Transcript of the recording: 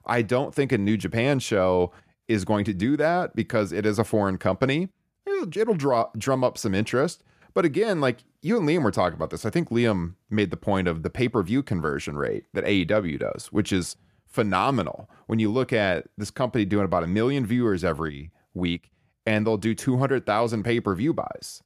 I don't think a New Japan show is going to do that because it is a foreign company. It'll, it'll draw drum up some interest. But again, like you and Liam were talking about this. I think Liam made the point of the pay-per-view conversion rate that AEW does, which is phenomenal when you look at this company doing about a million viewers every week and they'll do 200,000 pay-per-view buys.